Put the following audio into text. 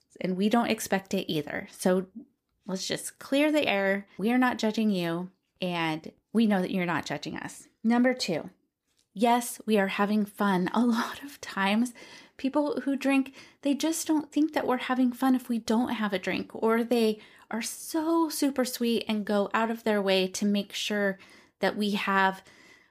and we don't expect it either. So let's just clear the air. We are not judging you, and we know that you're not judging us. Number two yes, we are having fun a lot of times. People who drink, they just don't think that we're having fun if we don't have a drink, or they are so super sweet and go out of their way to make sure that we have